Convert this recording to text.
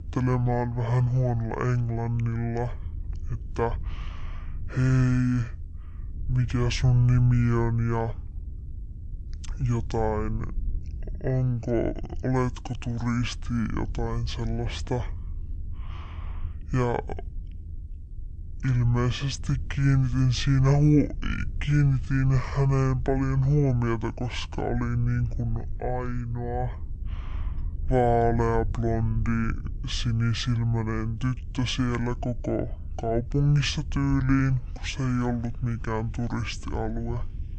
vähän huonolla englannilla, että hei, mikä sun nimi on ja jotain, onko, oletko turisti, jotain sellaista. Ja ilmeisesti kiinnitin, siinä hu- kiinnitin häneen paljon huomiota, koska oli niin kuin ainoa vaalea, blondi, sinisilmäinen tyttö siellä koko kaupungissa tyyliin, kun se ei ollut mikään turistialue.